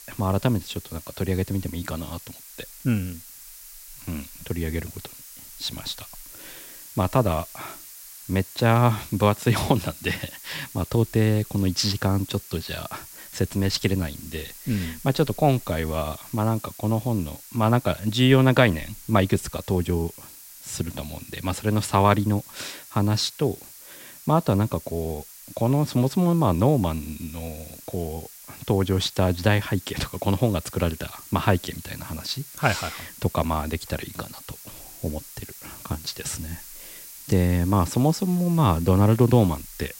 、まあ、改めてちょっとなんか取り上げてみてもいいかなと思ってうんうん取り上げることにしましたまあただめっちゃ分厚い本なんで まあ到底この1時間ちょっとじゃ説明しきれないんで、うん、まあちょっと今回はまあなんかこの本のまあなんか重要な概念まあいくつか登場すると思うんでまあそれの触りの話とまああとはなんかこうこのそもそもまあノーマンのこう登場した時代背景とかこの本が作られたまあ背景みたいな話はい、はい、とかまあできたらいいかなと思ってる感じですね。でまあそもそもまあドナルド・ドーマンって